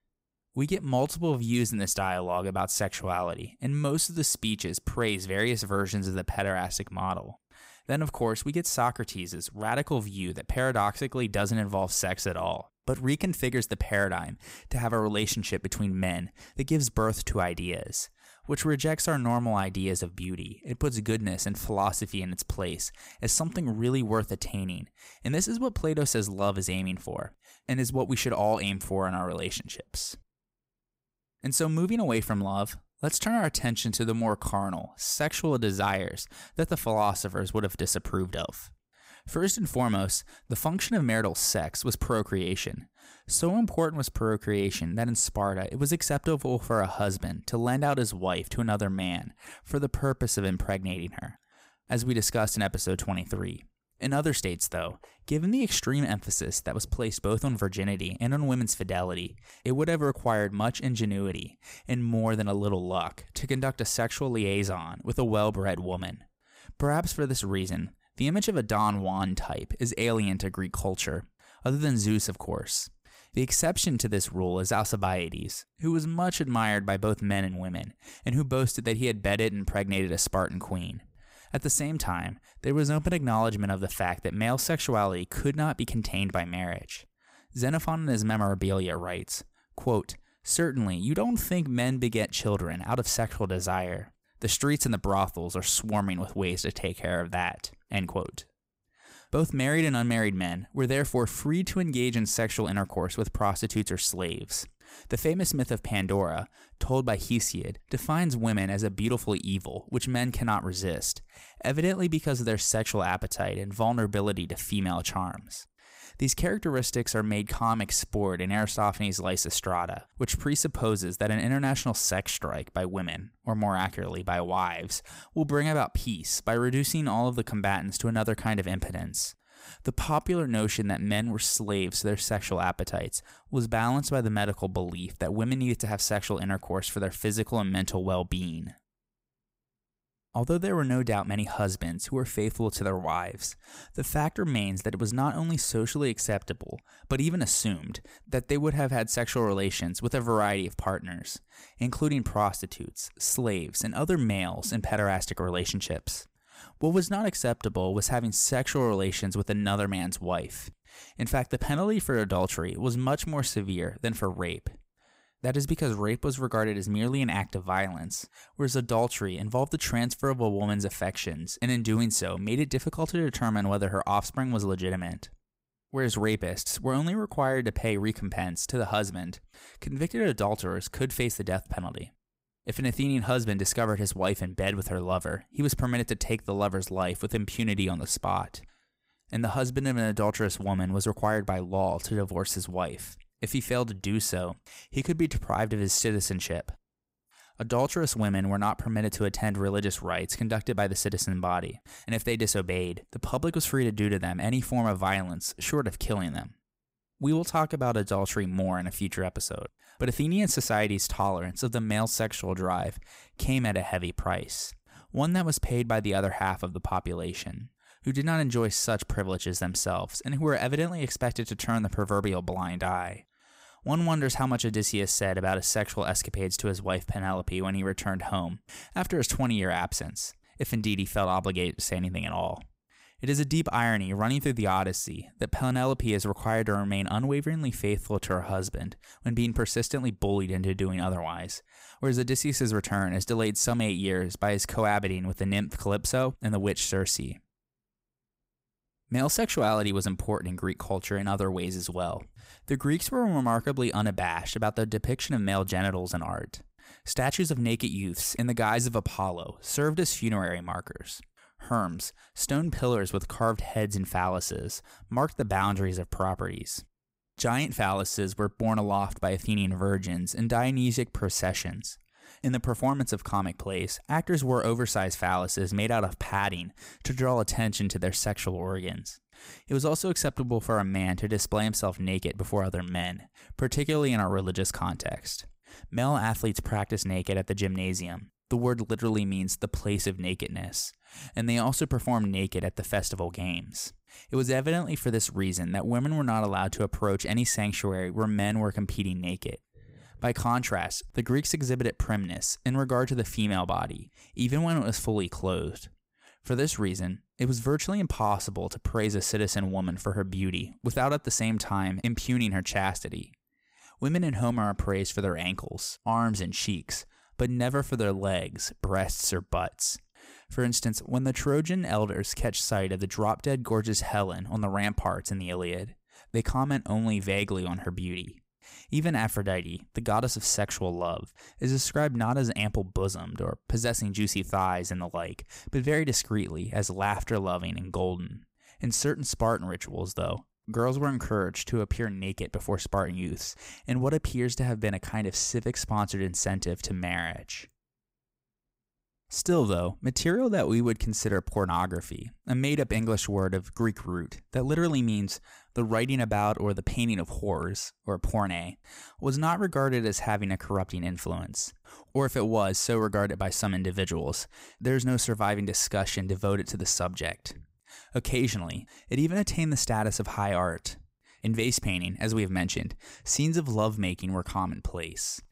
We get multiple views in this dialogue about sexuality, and most of the speeches praise various versions of the pederastic model. Then, of course, we get Socrates' radical view that paradoxically doesn't involve sex at all, but reconfigures the paradigm to have a relationship between men that gives birth to ideas, which rejects our normal ideas of beauty, it puts goodness and philosophy in its place as something really worth attaining. And this is what Plato says love is aiming for, and is what we should all aim for in our relationships. And so, moving away from love, Let's turn our attention to the more carnal, sexual desires that the philosophers would have disapproved of. First and foremost, the function of marital sex was procreation. So important was procreation that in Sparta it was acceptable for a husband to lend out his wife to another man for the purpose of impregnating her, as we discussed in episode 23. In other states, though, given the extreme emphasis that was placed both on virginity and on women's fidelity, it would have required much ingenuity and more than a little luck to conduct a sexual liaison with a well-bred woman. Perhaps for this reason, the image of a Don Juan type is alien to Greek culture, other than Zeus, of course. The exception to this rule is Alcibiades, who was much admired by both men and women, and who boasted that he had bedded and pregnated a Spartan queen. At the same time, there was open acknowledgement of the fact that male sexuality could not be contained by marriage. Xenophon in his memorabilia writes, quote, Certainly, you don't think men beget children out of sexual desire. The streets and the brothels are swarming with ways to take care of that. End quote. Both married and unmarried men were therefore free to engage in sexual intercourse with prostitutes or slaves. The famous myth of Pandora, told by Hesiod, defines women as a beautiful evil which men cannot resist, evidently because of their sexual appetite and vulnerability to female charms. These characteristics are made comic sport in Aristophanes' Lysistrata, which presupposes that an international sex strike by women, or more accurately, by wives, will bring about peace by reducing all of the combatants to another kind of impotence. The popular notion that men were slaves to their sexual appetites was balanced by the medical belief that women needed to have sexual intercourse for their physical and mental well-being. Although there were no doubt many husbands who were faithful to their wives, the fact remains that it was not only socially acceptable, but even assumed, that they would have had sexual relations with a variety of partners, including prostitutes, slaves, and other males in pederastic relationships. What was not acceptable was having sexual relations with another man's wife. In fact, the penalty for adultery was much more severe than for rape. That is because rape was regarded as merely an act of violence, whereas adultery involved the transfer of a woman's affections, and in doing so made it difficult to determine whether her offspring was legitimate. Whereas rapists were only required to pay recompense to the husband, convicted adulterers could face the death penalty. If an Athenian husband discovered his wife in bed with her lover, he was permitted to take the lover's life with impunity on the spot. And the husband of an adulterous woman was required by law to divorce his wife. If he failed to do so, he could be deprived of his citizenship. Adulterous women were not permitted to attend religious rites conducted by the citizen body, and if they disobeyed, the public was free to do to them any form of violence short of killing them. We will talk about adultery more in a future episode, but Athenian society's tolerance of the male sexual drive came at a heavy price, one that was paid by the other half of the population, who did not enjoy such privileges themselves and who were evidently expected to turn the proverbial blind eye. One wonders how much Odysseus said about his sexual escapades to his wife Penelope when he returned home, after his twenty year absence, if indeed he felt obligated to say anything at all. It is a deep irony running through the Odyssey that Penelope is required to remain unwaveringly faithful to her husband when being persistently bullied into doing otherwise, whereas Odysseus' return is delayed some eight years by his cohabiting with the nymph Calypso and the witch Circe. Male sexuality was important in Greek culture in other ways as well. The Greeks were remarkably unabashed about the depiction of male genitals in art. Statues of naked youths in the guise of Apollo served as funerary markers. Herms, stone pillars with carved heads and phalluses, marked the boundaries of properties. Giant phalluses were borne aloft by Athenian virgins in Dionysic processions. In the performance of comic plays, actors wore oversized phalluses made out of padding to draw attention to their sexual organs. It was also acceptable for a man to display himself naked before other men, particularly in a religious context. Male athletes practiced naked at the gymnasium. The word literally means the place of nakedness, and they also performed naked at the festival games. It was evidently for this reason that women were not allowed to approach any sanctuary where men were competing naked. By contrast, the Greeks exhibited primness in regard to the female body, even when it was fully clothed. For this reason, it was virtually impossible to praise a citizen woman for her beauty without at the same time impugning her chastity. Women in Homer are praised for their ankles, arms, and cheeks, but never for their legs, breasts, or butts. For instance, when the Trojan elders catch sight of the drop dead gorgeous Helen on the ramparts in the Iliad, they comment only vaguely on her beauty. Even Aphrodite, the goddess of sexual love, is described not as ample bosomed or possessing juicy thighs and the like, but very discreetly as laughter loving and golden. In certain Spartan rituals, though, girls were encouraged to appear naked before Spartan youths in what appears to have been a kind of civic sponsored incentive to marriage. Still, though, material that we would consider pornography, a made up English word of Greek root that literally means the writing about or the painting of whores, or porne, was not regarded as having a corrupting influence. Or if it was so regarded by some individuals, there is no surviving discussion devoted to the subject. Occasionally, it even attained the status of high art. In vase painting, as we have mentioned, scenes of lovemaking were commonplace.